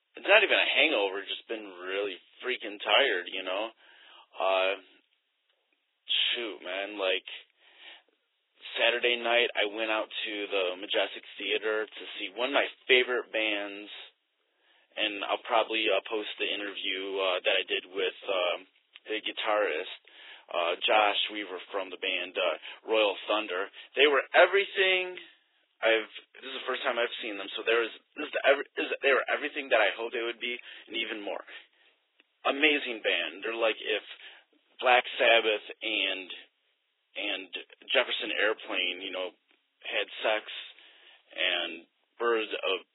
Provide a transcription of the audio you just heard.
it's not even a hangover, just been really freaking tired, you know. Uh shoot, man, like saturday night i went out to the majestic theater to see one of my favorite bands and i'll probably uh, post the interview uh, that i did with uh, the guitarist uh, josh Weaver, from the band uh, royal thunder they were everything i've this is the first time i've seen them so there is is the ever they were everything that i hoped they would be and even more amazing band they're like if black sabbath and and Jefferson Airplane, you know, had sex and birthed a